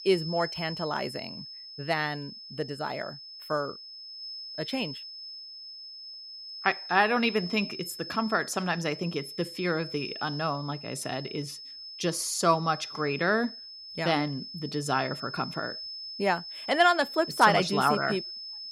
is more tantalizing than the desire for a change. I, I don't even think it's the comfort. Sometimes I think it's the fear of the unknown, like I said, is just so much greater yeah. than the desire for comfort. Yeah. And then on the flip it's side, so I do louder. see pe-